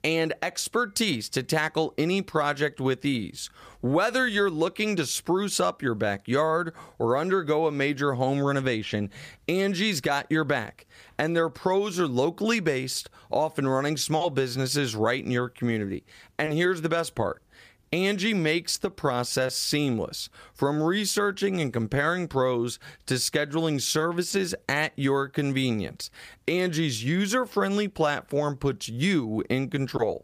and expertise to tackle any project with ease. Whether you're looking to spruce up your backyard or undergo a major home renovation, Angie's got your back. And their pros are locally based, often running small businesses right in your community. And here's the best part. Angie makes the process seamless from researching and comparing pros to scheduling services at your convenience. Angie's user friendly platform puts you in control.